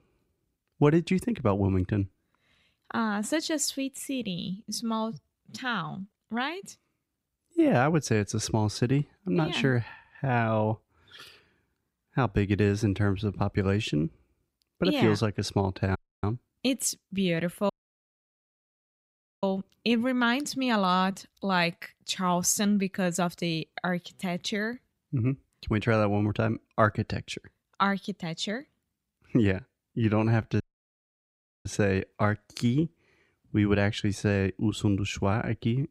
what did you think about wilmington. Uh, such a sweet city small town right yeah i would say it's a small city i'm not yeah. sure how. How big it is in terms of population, but yeah. it feels like a small town. It's beautiful. It reminds me a lot, like Charleston, because of the architecture. Mm -hmm. Can we try that one more time? Architecture. Architecture. Yeah, you don't have to say "archi." We would actually say "usundushwa aqui.